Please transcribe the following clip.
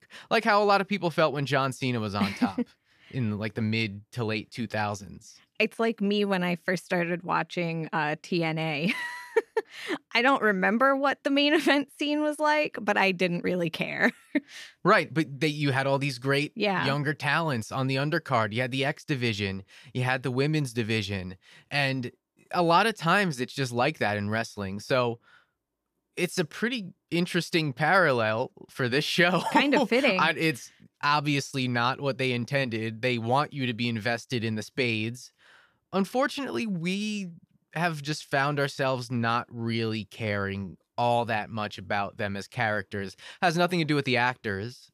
like how a lot of people felt when john cena was on top in like the mid to late 2000s it's like me when i first started watching uh tna I don't remember what the main event scene was like, but I didn't really care. right, but that you had all these great yeah. younger talents on the undercard. You had the X division, you had the women's division, and a lot of times it's just like that in wrestling. So it's a pretty interesting parallel for this show. It's kind of fitting. it's obviously not what they intended. They want you to be invested in the spades. Unfortunately, we have just found ourselves not really caring all that much about them as characters it has nothing to do with the actors